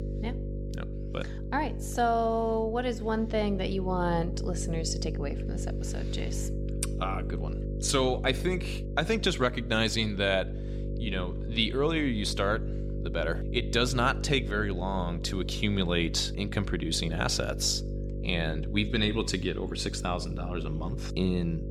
Yeah. Yeah. But all right. So what is one thing that you want listeners to take away from this episode, Jace? Ah, uh, good one. So I think I think just recognizing that you know, the earlier you start, the better. it does not take very long to accumulate income-producing assets. and we've been able to get over $6,000 a month in